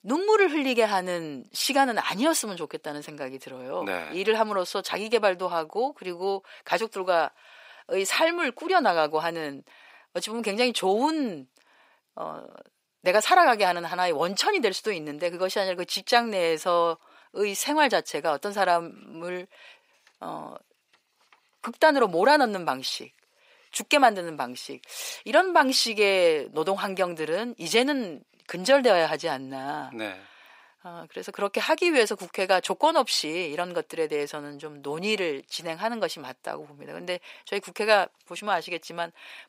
눈물을 흘리게 하는 시간은 아니었으면 좋겠다는 생각이 들어요. 네. 일을 함으로써 자기 개발도 하고 그리고 가족들과의 삶을 꾸려나가고 하는 어찌 보면 굉장히 좋은, 어, 내가 살아가게 하는 하나의 원천이 될 수도 있는데 그것이 아니라 그 직장 내에서의 생활 자체가 어떤 사람을, 어, 극단으로 몰아넣는 방식, 죽게 만드는 방식, 이런 방식의 노동 환경들은 이제는 근절되어야 하지 않나. 네. 그래서 그렇게 하기 위해서 국회가 조건 없이 이런 것들에 대해서는 좀 논의를 진행하는 것이 맞다고 봅니다. 그런데 저희 국회가 보시면 아시겠지만